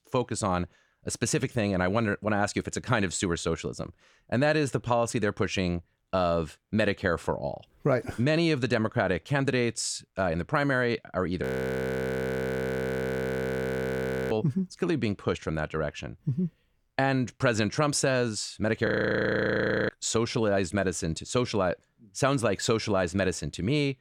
focus on a specific thing. And I want to ask you if it's a kind of sewer socialism, and that is the policy they're pushing. Of Medicare for All. Right. Many of the Democratic candidates uh, in the primary are either principle. Mm-hmm. It's clearly being pushed from that direction. Mm-hmm. And President Trump says Medicare like socialized medicine to socialize sounds like socialized medicine to me.